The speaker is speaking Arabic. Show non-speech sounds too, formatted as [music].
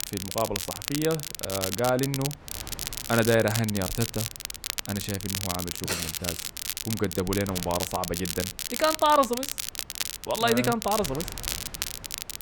في المقابله الصحفيه آه قال انه انا داير اهني ارتيتا انا شايف انه هو عامل شغل ممتاز [applause] هم قدموا لنا مباراه صعبه جدا دي كان طارزه بس والله آه. دي كان طارزه بس